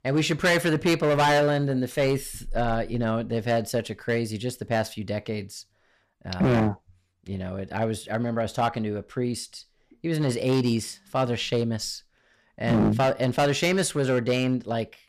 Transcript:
And we should pray for the people of Ireland and the faith. Uh, you know, they've had such a crazy just the past few decades. Uh, yeah. You know, it, I was. I remember I was talking to a priest. He was in his 80s, Father Seamus, and hmm. Father and Father Seamus was ordained like